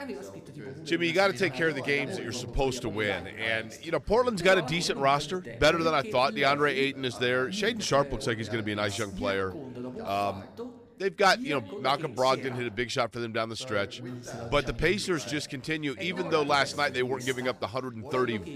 Jimmy, you got to take care of the games that you're supposed to win, and you know Portland's got a decent roster, better than I thought. DeAndre Ayton is there. Shaden Sharp looks like he's going to be a nice young player. Um, they've got you know Malcolm Brogdon hit a big shot for them down the stretch, but the Pacers just continue. Even though last night they weren't giving up the 130